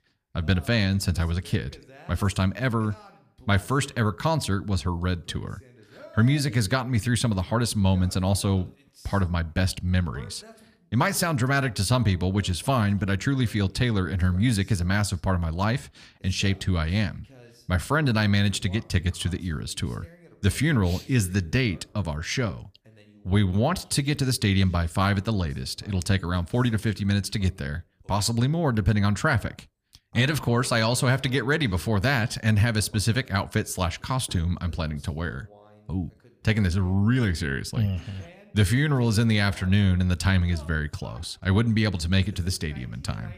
I've been a fan since I was a kid. My first time ever, my first ever concert was her Red Tour. Her music has gotten me through some of the hardest moments and also part of my best memories. It might sound dramatic to some people, which is fine, but I truly feel Taylor and her music is a massive part of my life and shaped who I am. My friend and I managed to get tickets to the Eras tour. The funeral is the date of our show. We want to get to the stadium by five at the latest. It'll take around 40 to 50 minutes to get there, possibly more depending on traffic. And of course, I also have to get ready before that and have a specific outfit slash costume I'm planning to wear. Oh, taking this really seriously. Mm-hmm. The funeral is in the afternoon and the timing is very close. I wouldn't be able to make it to the stadium in time.